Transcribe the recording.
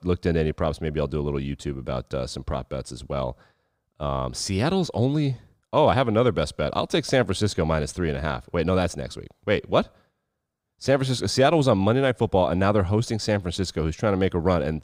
looked into any props maybe i'll do a little youtube about uh, some prop bets as well um, seattle's only oh i have another best bet i'll take san francisco minus three and a half wait no that's next week wait what san francisco seattle was on monday night football and now they're hosting san francisco who's trying to make a run and